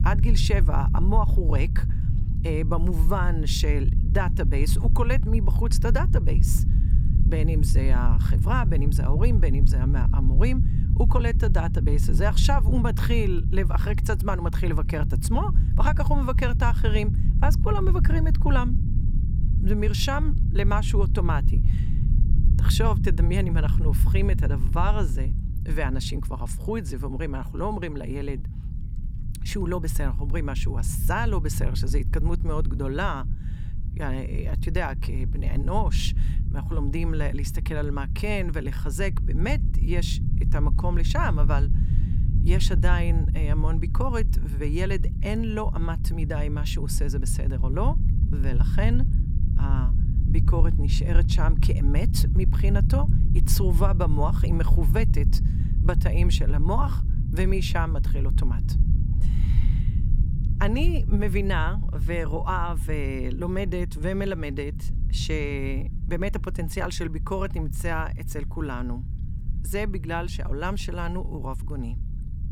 עד גיל שבע, המוח הוא ריק, אה, במובן של דאטאבייס, הוא קולט מבחוץ את הדאטאבייס, בין אם זה החברה, בין אם זה ההורים, בין אם זה המורים, הוא קולט את הדאטאבייס הזה. עכשיו הוא מתחיל, אחרי קצת זמן הוא מתחיל לבקר את עצמו, ואחר כך הוא מבקר את האחרים, ואז כולם מבקרים את כולם. זה מרשם למשהו אוטומטי. תחשוב, תדמיין אם אנחנו הופכים את הדבר הזה, ואנשים כבר הפכו את זה ואומרים, אנחנו לא אומרים לילד שהוא לא בסדר, אנחנו אומרים מה שהוא עשה לא בסדר, שזו התקדמות מאוד גדולה, يعني, את יודע, כבני אנוש, ואנחנו לומדים להסתכל על מה כן ולחזק, באמת יש את המקום לשם, אבל יש עדיין המון ביקורת, וילד אין לו אמת מידה אם מה שהוא עושה זה בסדר או לא, ולכן... ביקורת נשארת שם כאמת מבחינתו, היא צרובה במוח, היא מכוותת בתאים של המוח, ומשם מתחיל אוטומט. אני מבינה ורואה ולומדת ומלמדת שבאמת הפוטנציאל של ביקורת נמצא אצל כולנו. זה בגלל שהעולם שלנו הוא רב גוני,